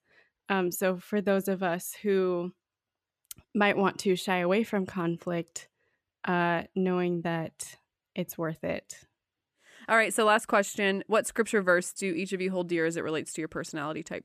um, so for those of us who might want to shy away from conflict uh, knowing that it's worth it. All right. So last question. What scripture verse do each of you hold dear as it relates to your personality